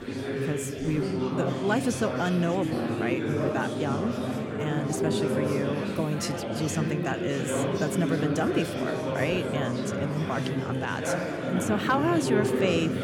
because we the life is so unknowable, right? When you're that young and especially for you going to do something that is, that's never been done before right and, and embarking on that and so how has your faith